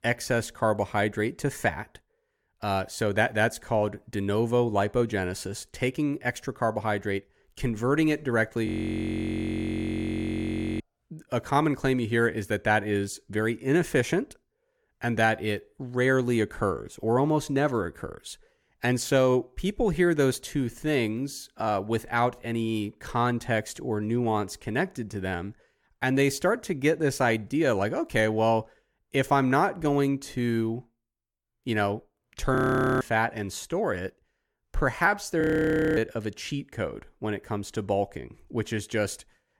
excess carbohydrate to fat uh, so that, that's called de novo lipogenesis taking extra carbohydrate converting it directly a common claim you hear is that that is very inefficient and that it rarely occurs or almost never occurs and so people hear those two things uh, without any context or nuance connected to them and they start to get this idea like okay well if i'm not going to you know turn fat and store it perhaps there's bit of a cheat code when it comes to bulking which is just